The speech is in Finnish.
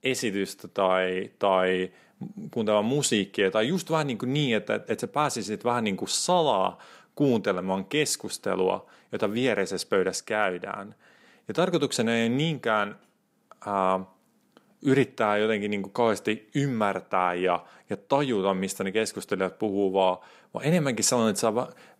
esitystä tai, tai kuuntelemaan musiikkia tai just vähän niin kuin niin, että, että sä pääsisit vähän niin kuin salaa kuuntelemaan keskustelua, jota viereisessä pöydässä käydään. Ja tarkoituksena ei niinkään äh, yrittää jotenkin niin kuin kauheasti ymmärtää ja, ja tajuta, mistä ne keskustelijat puhuu, vaan, enemmänkin sellainen, että saa va-